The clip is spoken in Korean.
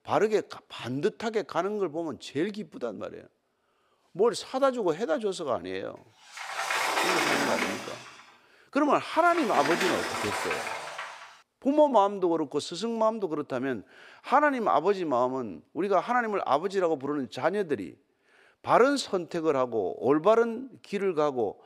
바르게, 반듯하게 가는 걸 보면 제일 기쁘단 말이에요. 뭘 사다 주고 해다 줘서가 아니에요. 그렇게 사는 거 아닙니까? 그러면 하나님 아버지는 어떻게 했어요? 부모 마음도 그렇고, 스승 마음도 그렇다면, 하나님 아버지 마음은 우리가 하나님을 아버지라고 부르는 자녀들이, 바른 선택을 하고, 올바른 길을 가고,